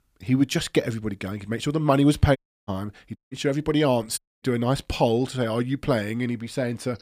He would just get everybody going. He'd make sure the money was paid time. He'd make sure everybody answered. He'd do a nice poll to say, are you playing? And he'd be saying to